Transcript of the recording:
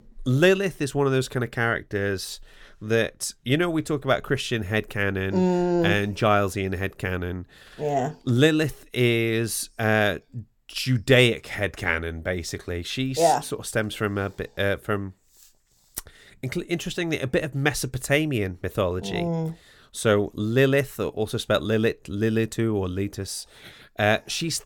Lilith is one of those kind of characters that you know we talk about Christian headcanon mm. and Gilesian headcanon. Yeah. Lilith is a Judaic headcanon basically. She yeah. sort of stems from a bit uh, from Interestingly, a bit of Mesopotamian mythology. Mm. So Lilith, also spelled Lilith, Lilithu, or Letus, uh, she's